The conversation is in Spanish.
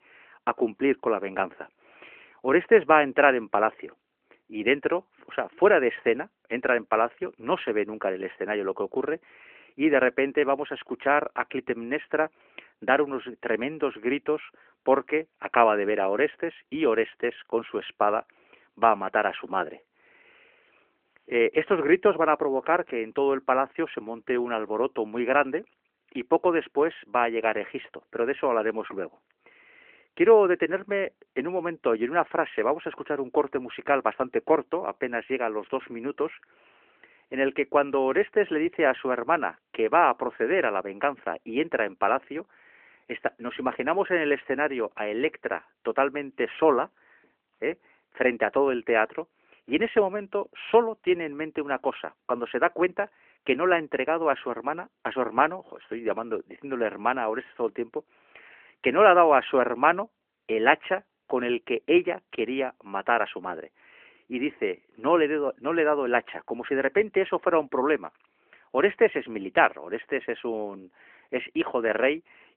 a cumplir con la venganza. Orestes va a entrar en Palacio. Y dentro, o sea, fuera de escena, entra en palacio, no se ve nunca en el escenario lo que ocurre, y de repente vamos a escuchar a Clitemnestra dar unos tremendos gritos porque acaba de ver a Orestes y Orestes con su espada va a matar a su madre. Eh, estos gritos van a provocar que en todo el palacio se monte un alboroto muy grande y poco después va a llegar Egisto, pero de eso hablaremos luego. Quiero detenerme en un momento y en una frase. Vamos a escuchar un corte musical bastante corto, apenas llega a los dos minutos, en el que cuando Orestes le dice a su hermana que va a proceder a la venganza y entra en palacio, nos imaginamos en el escenario a Electra totalmente sola, ¿eh? frente a todo el teatro, y en ese momento solo tiene en mente una cosa: cuando se da cuenta que no la ha entregado a su hermana, a su hermano. Ojo, estoy llamando, diciéndole hermana a Orestes todo el tiempo que no le ha dado a su hermano el hacha con el que ella quería matar a su madre. Y dice, no le, dedo, no le he dado el hacha, como si de repente eso fuera un problema. Orestes es militar, Orestes es, un, es hijo de rey